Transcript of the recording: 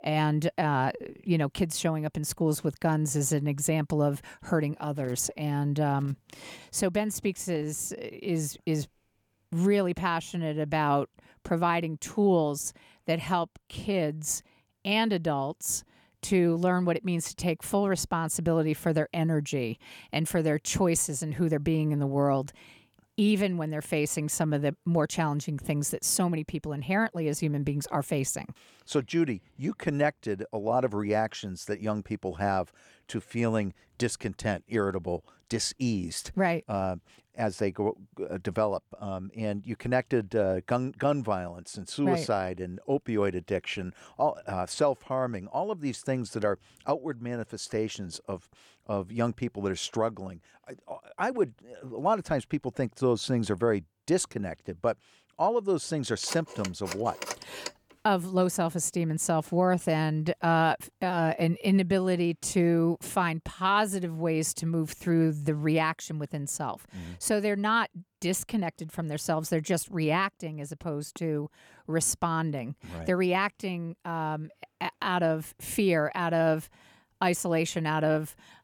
And uh, you know, kids showing up in schools with guns is an example of hurting others. And um, so, Ben speaks is is is really passionate about providing tools that help kids and adults to learn what it means to take full responsibility for their energy and for their choices and who they're being in the world. Even when they're facing some of the more challenging things that so many people inherently, as human beings, are facing. So, Judy, you connected a lot of reactions that young people have to feeling. Discontent, irritable, diseased. Right. Uh, as they go, uh, develop, um, and you connected uh, gun, gun violence and suicide right. and opioid addiction, uh, self harming, all of these things that are outward manifestations of of young people that are struggling. I, I would. A lot of times, people think those things are very disconnected, but all of those things are symptoms of what. Of low self-esteem and self-worth, and uh, uh, an inability to find positive ways to move through the reaction within self. Mm-hmm. So they're not disconnected from themselves; they're just reacting as opposed to responding. Right. They're reacting um, out of fear, out of isolation, out of